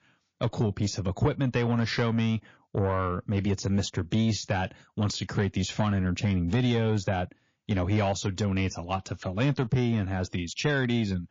a cool piece of equipment they want to show me, or maybe it's a Mr. Beast that wants to create these fun, entertaining videos. That you know he also donates a lot to philanthropy and has these charities, and